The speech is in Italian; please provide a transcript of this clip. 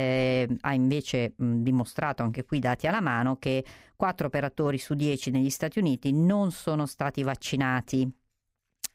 ha invece mh, dimostrato, anche qui dati alla mano, che 4 operatori su 10 negli Stati Uniti non sono stati vaccinati.